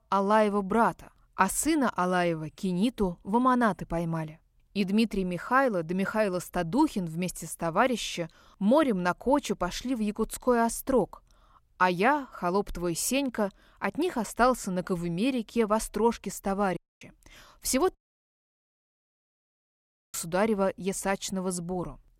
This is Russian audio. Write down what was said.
Алаева брата, а сына Алаева Кениту в Аманаты поймали. И Дмитрий Михайло до да Михайло Стадухин вместе с товарищем морем на кочу пошли в Якутской острог, а я, холоп твой Сенька, от них остался на Ковымерике в острожке с товарищем, всего тринадцатью государева ясачного сбору.